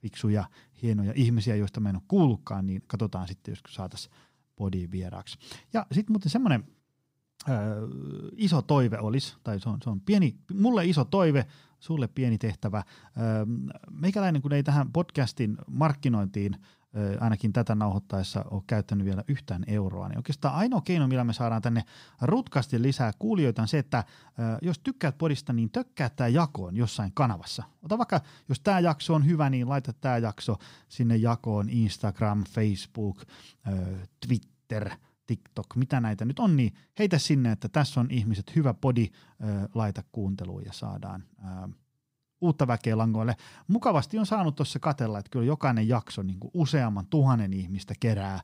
fiksuja, hienoja ihmisiä, joista me en ole kuullutkaan, niin katsotaan sitten, joskus saataisiin podiin vieraaksi. Ja sitten muuten semmoinen äh, iso toive olisi, tai se on, se on, pieni, mulle iso toive, sulle pieni tehtävä. Äh, meikäläinen, kun ei tähän podcastin markkinointiin ainakin tätä nauhoittaessa on käyttänyt vielä yhtään euroa. Niin oikeastaan ainoa keino, millä me saadaan tänne rutkasti lisää kuulijoita on se, että jos tykkäät podista, niin tökkää tämä jakoon jossain kanavassa. Ota vaikka, jos tämä jakso on hyvä, niin laita tämä jakso sinne jakoon Instagram, Facebook, Twitter, TikTok, mitä näitä nyt on, niin heitä sinne, että tässä on ihmiset hyvä podi laita kuunteluun ja saadaan Uutta väkeä langoille. Mukavasti on saanut tuossa katella, että kyllä jokainen jakso niin kuin useamman tuhannen ihmistä kerää äh,